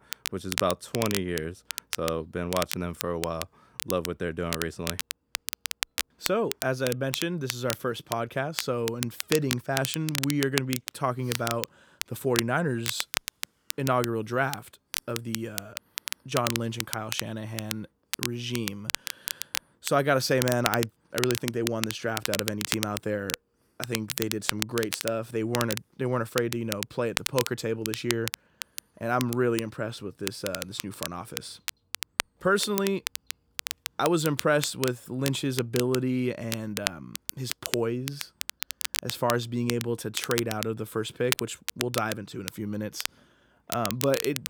which is about 20 years. So, I've been watching them for a while. Love what they're doing recently. So, as I mentioned, this is our first podcast. So, in fitting fashion, we are going to be talking about the 49ers' inaugural draft of the uh, John Lynch and Kyle Shanahan regime. So I gotta say, man, I, I really think they won this draft out of any team out there. I think they did some great stuff. They weren't a, they weren't afraid to you know play at the poker table this year, and I'm really impressed with this uh, this new front office. Personally, I was impressed with Lynch's ability and um, his poise, as far as being able to trade out of the first pick, which we'll dive into in a few minutes. Um, but it